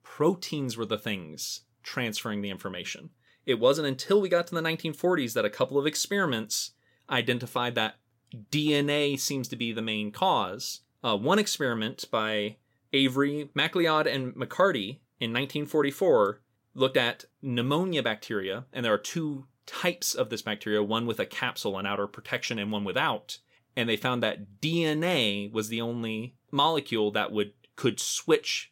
proteins were the things transferring the information. It wasn't until we got to the 1940s that a couple of experiments... Identified that DNA seems to be the main cause. Uh, one experiment by Avery, MacLeod, and McCarty in 1944 looked at pneumonia bacteria, and there are two types of this bacteria, one with a capsule, an outer protection, and one without. And they found that DNA was the only molecule that would, could switch